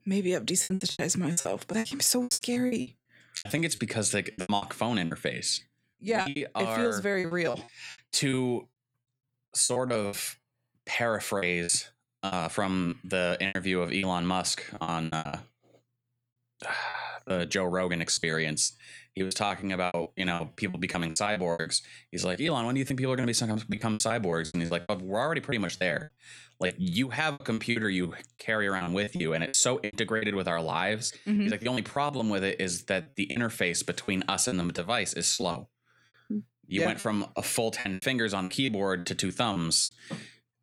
maybe I've desensitized myself. But that game's so scary. I think it's because like the, the mock phone interface. Yeah. It feels very real. To sort of paraphrase uh from the interview of Elon Musk on uh The Joe Rogan Experience. He was talking about you know people becoming cyborgs. He's like Elon, when do you think people are going to become cyborgs? And he's like, oh, we're already pretty much there. Like you have a computer you carry around with you, and it's so integrated with our lives. Mm -hmm. He's like, the only problem with it is that the interface between us and the device is slow. You went from a full ten fingers on a keyboard to two thumbs